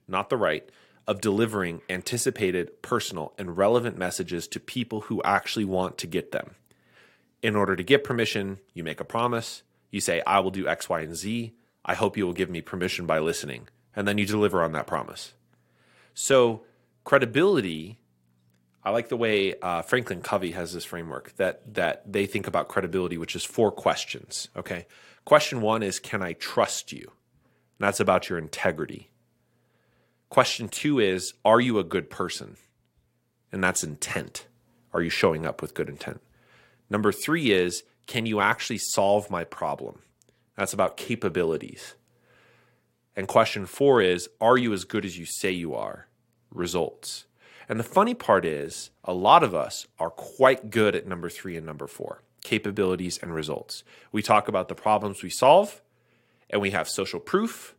not the right of delivering anticipated personal and relevant messages to people who actually want to get them in order to get permission you make a promise you say i will do x y and z i hope you will give me permission by listening and then you deliver on that promise so credibility i like the way uh, franklin covey has this framework that that they think about credibility which is four questions okay question one is can i trust you and that's about your integrity Question two is, are you a good person? And that's intent. Are you showing up with good intent? Number three is, can you actually solve my problem? That's about capabilities. And question four is, are you as good as you say you are? Results. And the funny part is, a lot of us are quite good at number three and number four capabilities and results. We talk about the problems we solve, and we have social proof.